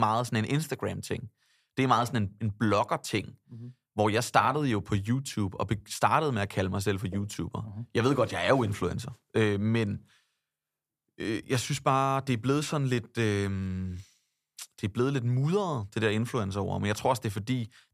meget sådan en Instagram-ting. Det er meget sådan en, en blogger-ting, mm-hmm. hvor jeg startede jo på YouTube, og startede med at kalde mig selv for YouTuber. Mm-hmm. Jeg ved godt, jeg er jo influencer. Øh, men øh, jeg synes bare, det er blevet sådan lidt... Øh, det er blevet lidt mudret, det der influencer over, men jeg tror også, det er fordi,